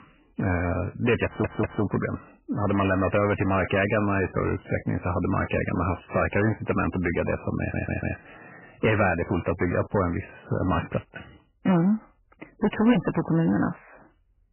Det är ett jättestort problem. Hade man lämnat över till markägarna i större utsträckning så hade markägarna haft starkare incitament att bygga det som är, är värdefullt att bygga på en viss markplats. Mm. Du tror inte på kommunernas